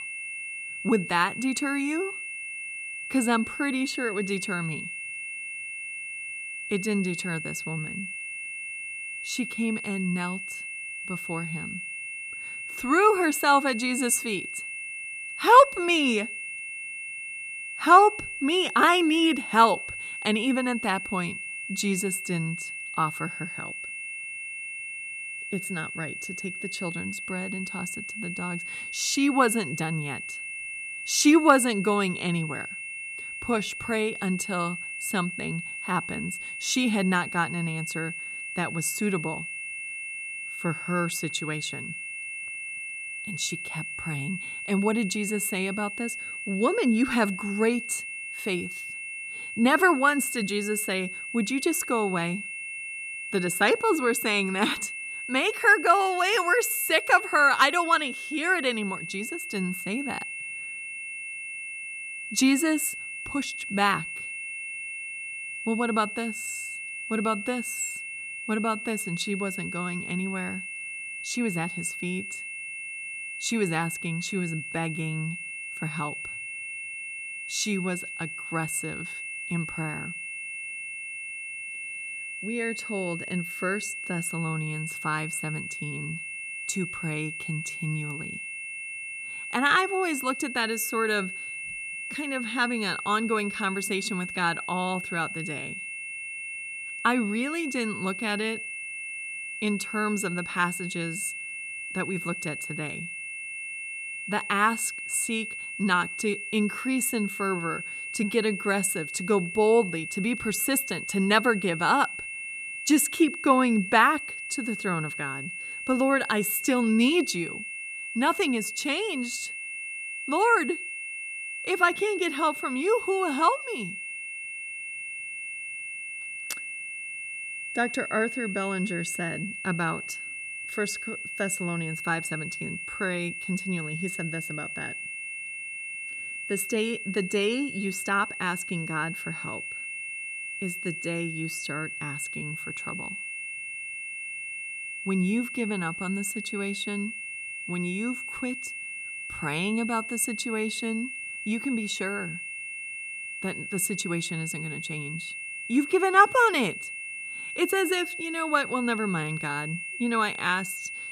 Would that deter you? Because I'm pretty sure it would deter me. It didn't deter this woman. She came and knelt before him, threw herself at Jesus' feet. Help me! Help me! I need help. And even at that point, Jesus didn't offer her help. It's not right to take the children's bread and toss it to the dogs. She wasn't done yet. She wasn't going anywhere. Push, pray until something happens. She had not gotten an answer that was suitable for her situation. And she kept praying. And what did Jesus say about this? Woman, you have great faith. Never once did Jesus say, Would you just go away? The disciples were saying that. Make her go away. We're sick of her. I don't want to hear it anymore. Jesus didn't say that. Jesus pushed back. Well, what about this? What about this? What about this and she wasn't going anywhere. She was at his feet. She was asking, she was begging for help. She was aggressive in prayer. We are told in 1 Thessalonians 5:17 to pray continually. And I've always looked at that as sort of kind of having an ongoing conversation with god all throughout the day i really didn't look at it in terms of the passages that we've looked at today. the ask seek not to increase in fervor to get aggressive to go boldly to be persistent to never give up just keep going back to the throne of god but lord i still need you nothing has changed lord. If I can't get help from you, who will help me? Dr. Arthur Bellinger said about First Thessalonians 5:17, pray continually. He said this about that. "The The day you stop asking God for help is the day you start asking for trouble. When you've given up on the situation, when you've quit praying about the situation. You can be sure that the situation isn't going to change. You've given up on it. It's as if, you know what? Well, never mind, God. You know, I asked.